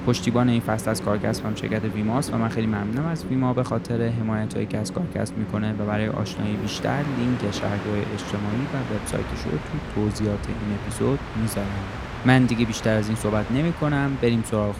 پشتیبان این فصل از کارکسب هم شرکت ویماست و من خیلی ممنونم از ویما به خاطر حمایت هایی که از کارکسب میکنه و برای آشنایی بیشتر لینک شبکه اجتماعی و وبسایتش رو تو توضیحات این اپیزود میذارم من دیگه بیشتر از این صحبت نمیکنم. بریم سراغ